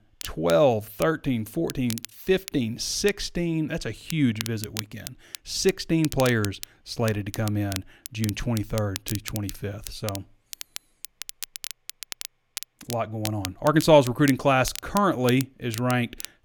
12, 13, 14, 15, 16. That's a huge visit weekend. 16 players slated to come in June 23rd to 25th. So, a lot going on. Arkansas's recruiting class currently is ranked